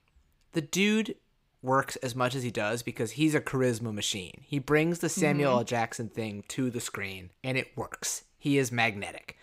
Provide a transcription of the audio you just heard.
the dude works as much as he does because he's a charisma machine. He brings the mm-hmm. Samuel L. Jackson thing to the screen and it works. He is magnetic.